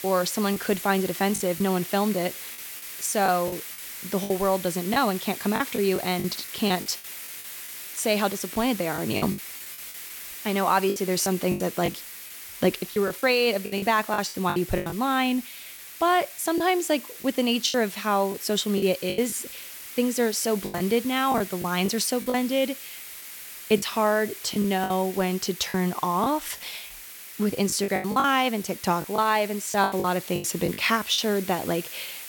or someone could find it offensive. No one filmed it, so the whole world doesn't know and can't come after you and can't say how disappointed they are in you. I know obviously there's some things that like like if you were afraid of getting backlash, then why do you put it online? But sometimes like with the nature of how social media is, things are so blended now, or the lines are so blended. It's hard to know when to turn off with Instagram live and TikTok live and stuff a lot of things have been captured that like